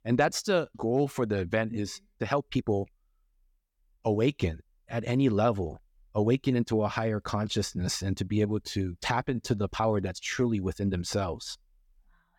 and that's the goal for the event is to help people awaken at any level awaken into a higher consciousness and to be able to tap into the power that's truly within themselves